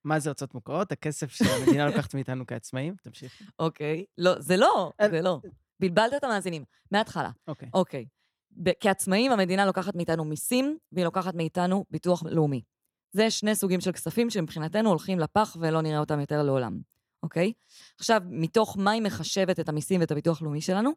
מה זה הוצאות מוכרות, הכסף שהמדינה לוקחת מאיתנו כעצמאים? תמשיך. אוקיי. Okay. לא, זה לא, זה לא. בלבלת את המאזינים, מההתחלה. אוקיי okay. okay. כעצמאים, המדינה לוקחת מאיתנו מיסים, והיא לוקחת מאיתנו ביטוח לאומי. זה שני סוגים של כספים שמבחינתנו הולכים לפח ולא נראה אותם יותר לעולם, אוקיי? עכשיו, מתוך מה היא מחשבת את המיסים ואת הביטוח הלאומי שלנו,